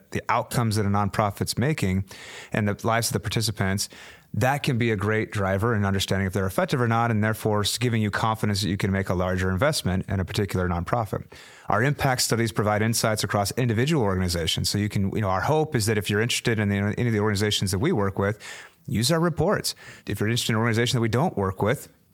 the outcomes that a nonprofit's making and the lives of the participants that can be a great driver in understanding if they're effective or not and therefore giving you confidence that you can make a larger investment in a particular nonprofit our impact studies provide insights across individual organizations so you can you know our hope is that if you're interested in the, any of the organizations that we work with use our reports if you're interested in an organization that we don't work with